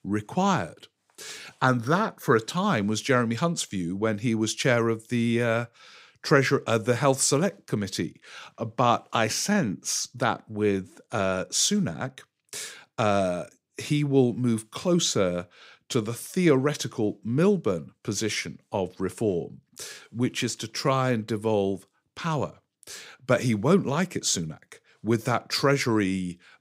required and that for a time was Jeremy Hunt's view when he was chair of the uh Treasurer, the Health Select Committee. But I sense that with uh, Sunak, uh, he will move closer to the theoretical Milburn position of reform, which is to try and devolve power. But he won't like it, Sunak, with that Treasury